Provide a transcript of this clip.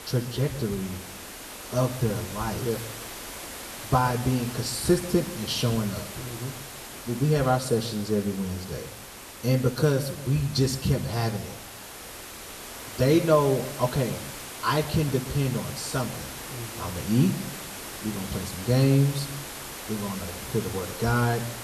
trajectory of their life. Yeah. By being consistent and showing up, Mm -hmm. we have our sessions every Wednesday. And because we just kept having it, they know okay, I can depend on something. Mm -hmm. I'm gonna eat. We're gonna play some games. We're gonna hear the word of God.